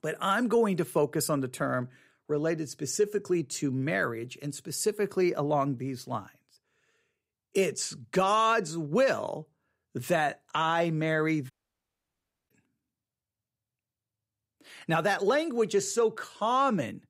but i'm going to focus on the term related specifically to marriage and specifically along these lines it's god's will that i marry this person now, that language is so common